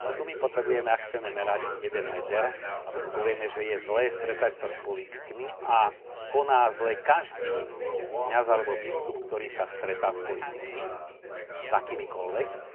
No tu my potrebujeme, a chceme merať jeden meter a buď povieme, že je zlé stretať sa s politikmi a koná zle každý kniaz alebo biskup, ktorý sa stretá s politikmi, za akýmikoľvek,